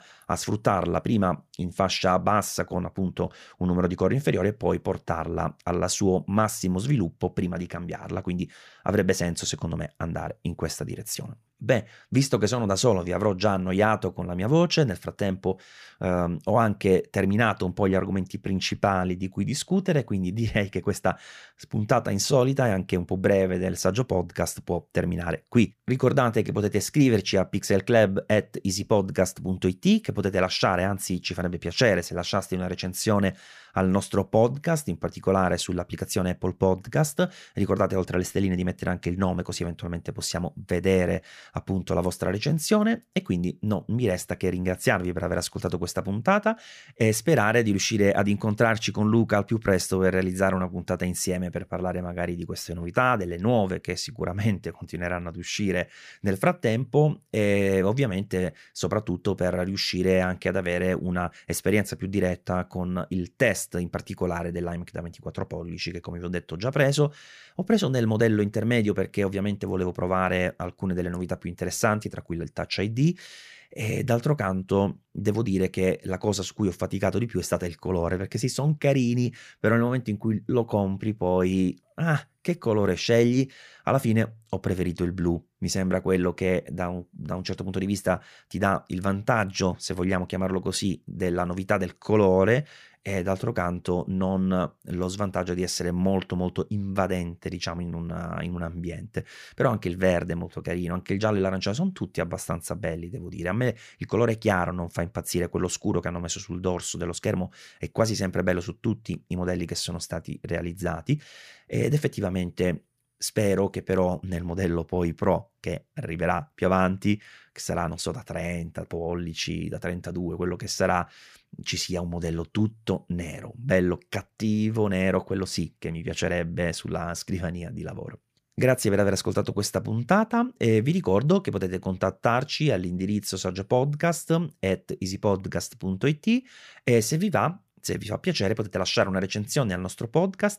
a sfruttarla prima in fascia bassa con appunto un numero di cori inferiore e poi portarla al suo massimo sviluppo prima di cambiarla quindi avrebbe senso secondo me andare in questa direzione beh visto che sono da solo vi avrò già annoiato con la mia voce nel frattempo ehm, ho anche terminato un po' gli argomenti principali di cui discutere quindi direi che questa puntata insolita e anche un po' breve del saggio podcast può terminare qui ricordate che potete iscriverci a pixelclub at che potete lasciare anzi ci fa mi piacere se lasciaste una recensione al nostro podcast, in particolare sull'applicazione Apple Podcast, ricordate oltre alle stelline di mettere anche il nome, così eventualmente possiamo vedere appunto la vostra recensione. E quindi non mi resta che ringraziarvi per aver ascoltato questa puntata e sperare di riuscire ad incontrarci con Luca al più presto per realizzare una puntata insieme per parlare magari di queste novità, delle nuove che sicuramente continueranno ad uscire nel frattempo e ovviamente soprattutto per riuscire anche ad avere una esperienza più diretta con il test. In particolare dell'IMC da 24 pollici, che come vi ho detto, ho già preso. Ho preso nel modello intermedio perché ovviamente volevo provare alcune delle novità più interessanti, tra cui il Touch ID e D'altro canto devo dire che la cosa su cui ho faticato di più è stata il colore, perché sì sono carini, però nel momento in cui lo compri poi, ah, che colore scegli? Alla fine ho preferito il blu, mi sembra quello che da un, da un certo punto di vista ti dà il vantaggio, se vogliamo chiamarlo così, della novità del colore e d'altro canto non lo svantaggio di essere molto molto invadente diciamo in, una, in un ambiente, però anche il verde è molto carino, anche il giallo e l'arancione sono tutti abbastanza belli devo dire. A il colore chiaro non fa impazzire, quello scuro che hanno messo sul dorso dello schermo è quasi sempre bello su tutti i modelli che sono stati realizzati ed effettivamente spero che però nel modello poi pro che arriverà più avanti, che sarà non so da 30 pollici da 32, quello che sarà, ci sia un modello tutto nero, bello, cattivo, nero, quello sì che mi piacerebbe sulla scrivania di lavoro. Grazie per aver ascoltato questa puntata e vi ricordo che potete contattarci all'indirizzo saggiapodcast.it e se vi va, se vi fa piacere potete lasciare una recensione al nostro